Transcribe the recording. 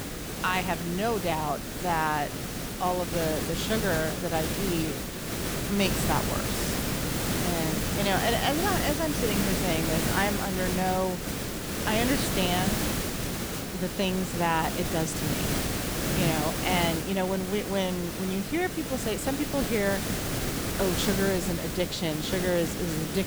i have no doubt that all of the the sugar that i eat makes that worse and yeah. you know, and as I, as I'm sitting here saying this, I'm under no, I understand the things that it does to me, mm-hmm. you know. And you know, when we when when you hear people say, some people hear, oh, sugar is an addiction, sugar is is